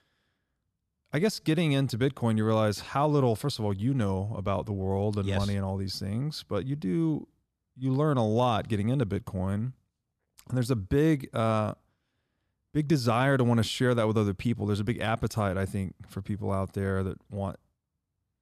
I guess getting into Bitcoin, you realize how little, first of all, you know about the world and yes. money and all these things, but you do. You learn a lot getting into Bitcoin, and there's a big, uh, big desire to want to share that with other people. There's a big appetite, I think, for people out there that want,